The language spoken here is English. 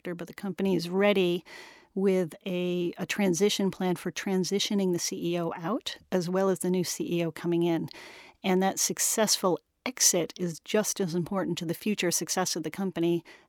but the company is ready with a a transition plan for transitioning the CEO out as well as the new CEO coming in and that successful exit is just as important to the future success of the company